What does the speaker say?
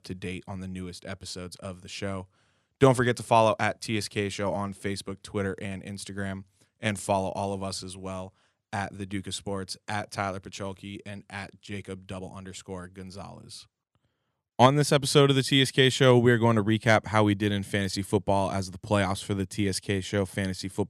to date on the newest episodes of the show don't forget to follow at tsk show on facebook, twitter, and instagram, and follow all of us as well at the duke of sports, at tyler pacholki, and at jacob double underscore gonzalez. on this episode of the tsk show, we're going to recap how we did in fantasy football as the playoffs for the tsk show fantasy